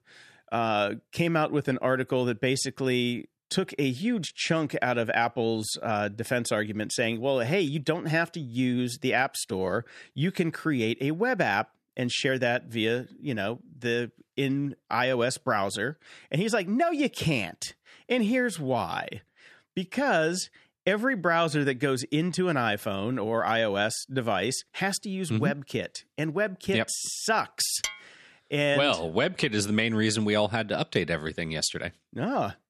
came out with an article that basically. Took a huge chunk out of Apple's uh, defense argument, saying, "Well, hey, you don't have to use the App Store. You can create a web app and share that via, you know, the in iOS browser." And he's like, "No, you can't." And here's why: because every browser that goes into an iPhone or iOS device has to use mm-hmm. WebKit, and WebKit yep. sucks. And- well, WebKit is the main reason we all had to update everything yesterday. No. Ah.